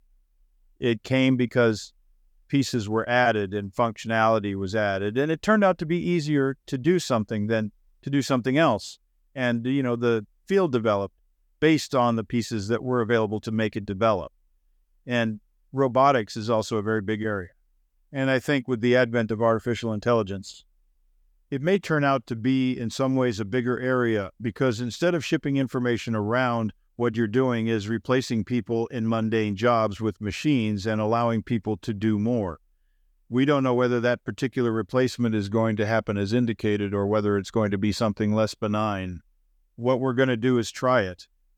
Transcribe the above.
it came because pieces were added and functionality was added and it turned out to be easier to do something than to do something else and you know the field developed based on the pieces that were available to make it develop and Robotics is also a very big area. And I think with the advent of artificial intelligence, it may turn out to be in some ways a bigger area because instead of shipping information around, what you're doing is replacing people in mundane jobs with machines and allowing people to do more. We don't know whether that particular replacement is going to happen as indicated or whether it's going to be something less benign. What we're going to do is try it.